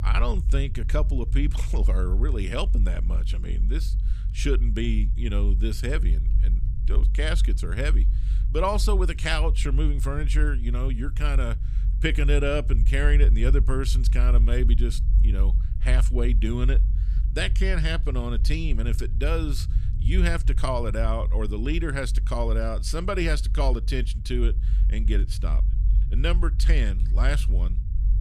i don't think a couple of people are really helping that much i mean this shouldn't be you know this heavy and, and those caskets are heavy but also with a couch or moving furniture you know you're kind of picking it up and carrying it and the other person's kind of maybe just you know halfway doing it that can't happen on a team and if it does you have to call it out or the leader has to call it out somebody has to call attention to it and get it stopped and number 10 last one